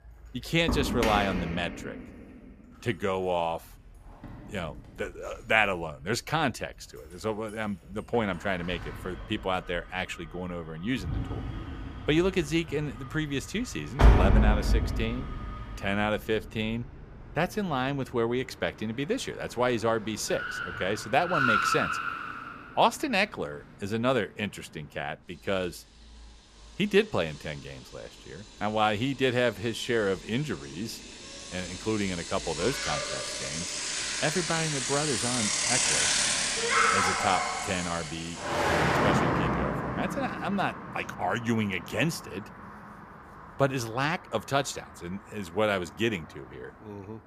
you can't just rely on the metric to go off. You know, th- that alone, there's context to it. So I'm, the point I'm trying to make it for people out there actually going over and using the tool. But you look at Zeke in the previous two seasons, 11 out of 16, 10 out of 15. That's in line with where we expect him to be this year. That's why he's RB6. Okay. So that one makes sense. Austin Eckler is another interesting cat because he did play in 10 games last year. And while he did have his share of injuries, and including in a couple of those contests, James, everybody and their brothers on Eckler as a top 10 RB. And especially PPR formats. And I'm not like arguing against it, but his lack of touchdowns and is what I was getting to here. Mm-hmm.